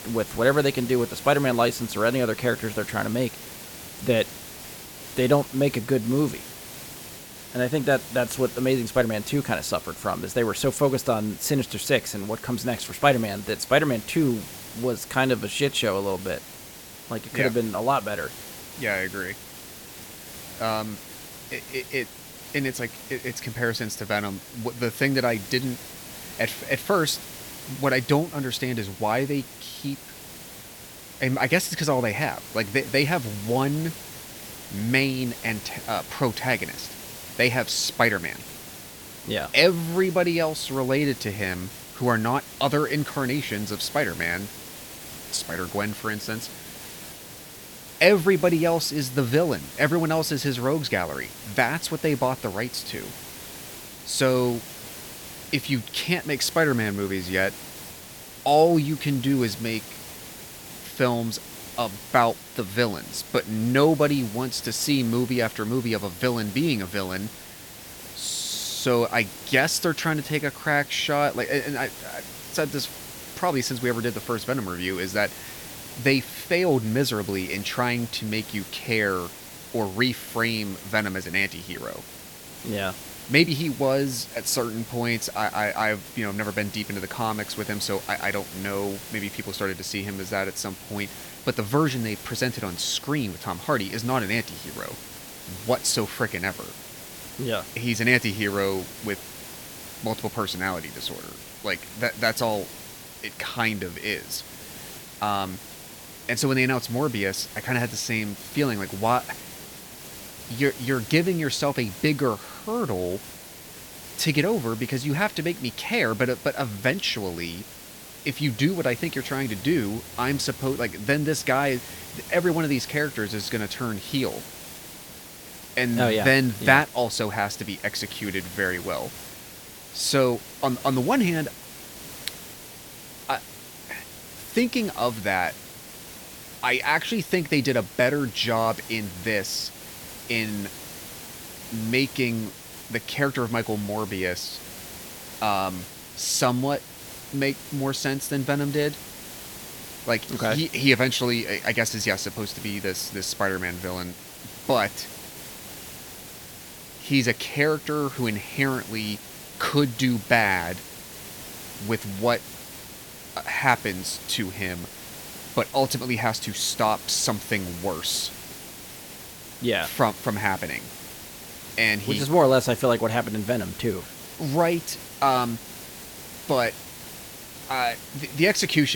with whatever they can do with the Spider Man license or any other characters they're trying to make. That they don't make a good movie, and I think that that's what Amazing Spider Man two kind of suffered from is they were so focused on Sinister Six and what comes next for Spider Man that Spider Man two was kind of a shit show a little bit. Like it could yep. have been a lot better. Yeah, I agree. Um, it, it, it and it's like it, it's comparisons to Venom. The thing that I didn't. At f- at first, what I don't understand is why they keep. And I guess it's because all they have, like they, they have one main and anta- uh, protagonist. They have Spider Man. Yeah. Everybody else related to him who are not other incarnations of Spider Man, Spider Gwen, for instance. Everybody else is the villain. Everyone else is his rogues gallery. That's what they bought the rights to. So if you can't make spider-man movies yet all you can do is make films about the villains but nobody wants to see movie after movie of a villain being a villain. so i guess they're trying to take a crack shot like and i, I said this probably since we ever did the first venom review is that they failed miserably in trying to make you care or reframe venom as an anti-hero. yeah. Maybe he was at certain points. I, I, I've you know, I, never been deep into the comics with him, so I, I don't know. Maybe people started to see him as that at some point. But the version they presented on screen with Tom Hardy is not an anti-hero. What so frickin' ever. Yeah. He's an anti-hero with multiple personality disorder. Like, that. that's all it kind of is. Um, And so when they announced Morbius, I kind of had the same feeling. Like, what you're you're giving yourself a bigger hurdle to get over because you have to make me care but but eventually if you do what i think you're trying to do i'm supposed like then this guy every one of these characters is going to turn heel and oh, yeah. then that yeah. also has to be executed very well so on on the one hand i thinking of that i actually think they did a better job in this in making the character of michael morbius um, somewhat make more sense than venom did like okay. he, he eventually i guess is yes yeah, supposed to be this, this spider-man villain but he's a character who inherently could do bad with what happens to him but ultimately has to stop something worse yeah from from happening and he, which is more or less I feel like what happened in venom too right um but i uh, the, the